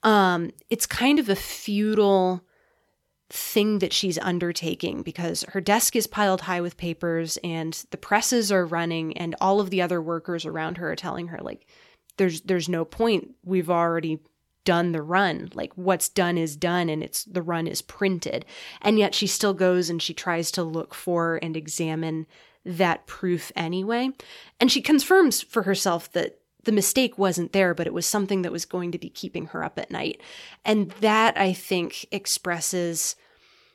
um, it's kind of a futile thing that she's undertaking because her desk is piled high with papers and the presses are running and all of the other workers around her are telling her like, "There's there's no point. We've already." Done the run, like what's done is done, and it's the run is printed. And yet she still goes and she tries to look for and examine that proof anyway. And she confirms for herself that the mistake wasn't there, but it was something that was going to be keeping her up at night. And that I think expresses